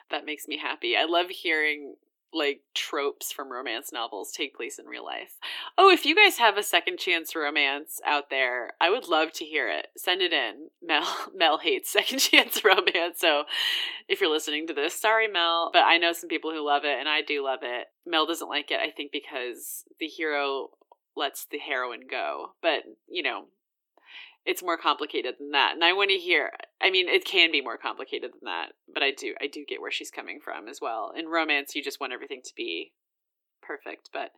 That makes me happy. I love hearing like tropes from romance novels take place in real life. Oh, if you guys have a second chance romance out there, I would love to hear it. Send it in. Mel Mel hates second chance romance, so if you're listening to this, sorry Mel, but I know some people who love it and I do love it. Mel doesn't like it I think because the hero lets the heroine go, but you know, it's more complicated than that. And I want to hear, I mean, it can be more complicated than that, but I do, I do get where she's coming from as well. In romance, you just want everything to be perfect, but